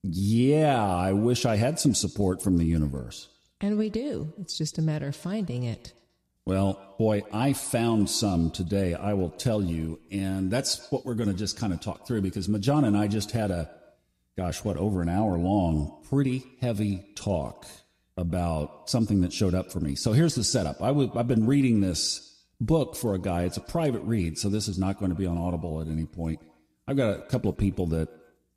yeah, I wish I had some support from the universe. And we do. It's just a matter of finding it. Well, boy, I found some today, I will tell you. And that's what we're going to just kind of talk through because Majana and I just had a, gosh, what, over an hour long, pretty heavy talk about something that showed up for me. So here's the setup I w- I've been reading this book for a guy. It's a private read. So this is not going to be on Audible at any point. I've got a couple of people that.